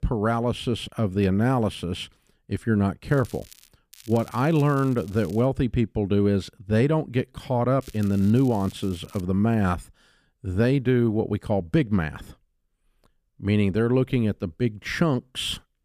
paralysis of the analysis if you're not careful. What I learned that wealthy people do is they don't get caught up in the nuances of the math. They do what we call big math, meaning they're looking at the big chunks